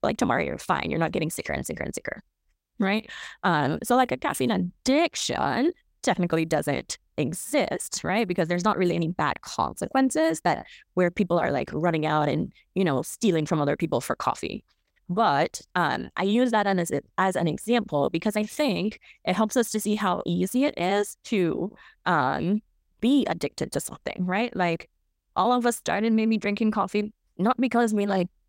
but like tomorrow you're fine you're not getting sicker and sicker and sicker right um so like a caffeine addiction technically doesn't exist right because there's not really any bad consequences that where people are like running out and you know stealing from other people for coffee but um i use that as, as an example because i think it helps us to see how easy it is to um be addicted to something right like all of us started maybe drinking coffee not because we like